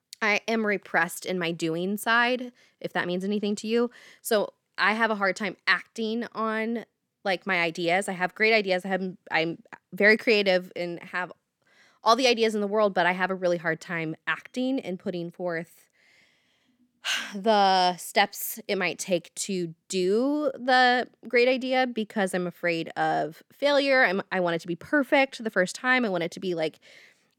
I am repressed in my doing side, if that means anything to you. So, I have a hard time acting on like my ideas. I have great ideas. I have I'm very creative and have all the ideas in the world, but I have a really hard time acting and putting forth the steps it might take to do the great idea because i'm afraid of failure I'm, i want it to be perfect the first time i want it to be like